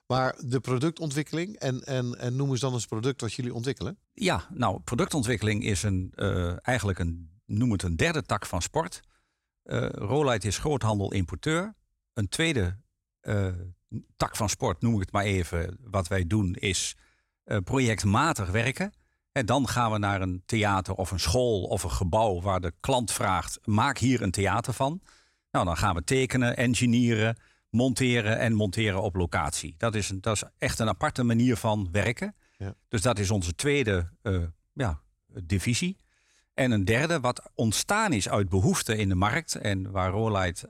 Maar de productontwikkeling, en, en, en noem eens dan eens product wat jullie ontwikkelen. Ja, nou productontwikkeling is een, uh, eigenlijk een, noem het een derde tak van sport. Uh, Rolight is groothandel importeur. Een tweede uh, tak van sport, noem ik het maar even, wat wij doen is projectmatig werken. En dan gaan we naar een theater of een school of een gebouw waar de klant vraagt, maak hier een theater van. Nou, dan gaan we tekenen, engineeren, monteren en monteren op locatie. Dat is, een, dat is echt een aparte manier van werken. Ja. Dus dat is onze tweede uh, ja, divisie. En een derde, wat ontstaan is uit behoefte in de markt en waar Rolight, uh,